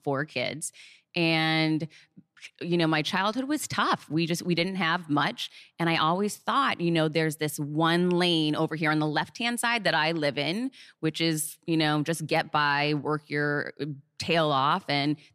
four kids. And you know, my childhood was tough. We just we didn't have much, and I always thought, you know, there's this one lane over here on the left-hand side that I live in, which is, you know, just get by, work your tail off, and